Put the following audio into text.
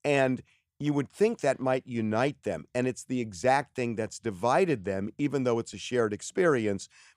and you would think that might unite them and it's the exact thing that's divided them even though it's a shared experience